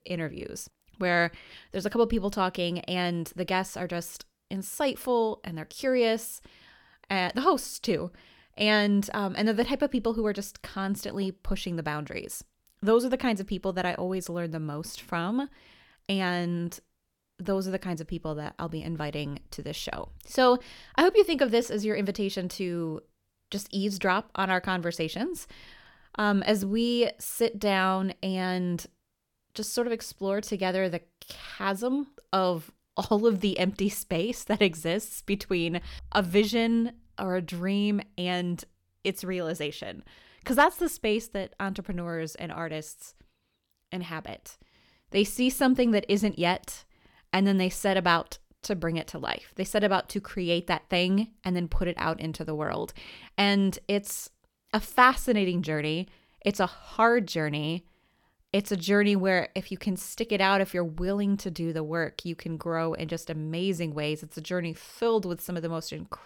interviews where there's a couple of people talking and the guests are just insightful and they're curious at the hosts too and um, and they're the type of people who are just constantly pushing the boundaries those are the kinds of people that i always learn the most from and those are the kinds of people that i'll be inviting to this show so i hope you think of this as your invitation to just eavesdrop on our conversations um, as we sit down and just sort of explore together the chasm of all of the empty space that exists between a vision or a dream and its realization. Because that's the space that entrepreneurs and artists inhabit. They see something that isn't yet, and then they set about to bring it to life. They set about to create that thing and then put it out into the world. And it's a fascinating journey, it's a hard journey. It's a journey where if you can stick it out, if you're willing to do the work, you can grow in just amazing ways. It's a journey filled with some of the most